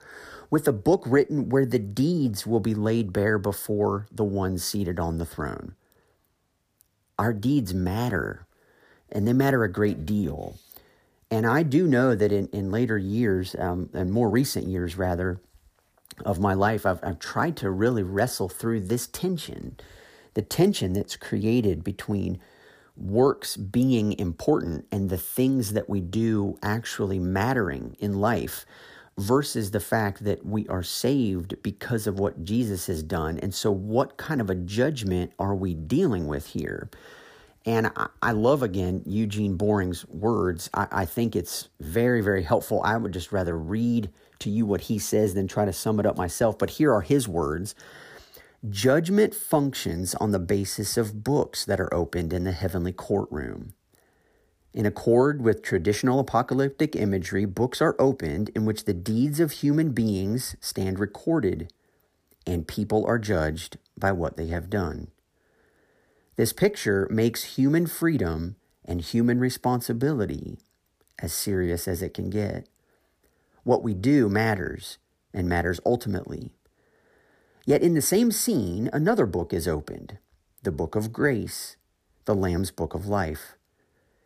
with a book written where the deeds will be laid bare before the one seated on the throne. Our deeds matter. And they matter a great deal. And I do know that in, in later years, um, and more recent years rather, of my life, I've, I've tried to really wrestle through this tension the tension that's created between works being important and the things that we do actually mattering in life versus the fact that we are saved because of what Jesus has done. And so, what kind of a judgment are we dealing with here? And I love again Eugene Boring's words. I, I think it's very, very helpful. I would just rather read to you what he says than try to sum it up myself. But here are his words Judgment functions on the basis of books that are opened in the heavenly courtroom. In accord with traditional apocalyptic imagery, books are opened in which the deeds of human beings stand recorded and people are judged by what they have done. This picture makes human freedom and human responsibility as serious as it can get. What we do matters, and matters ultimately. Yet in the same scene, another book is opened the Book of Grace, the Lamb's Book of Life.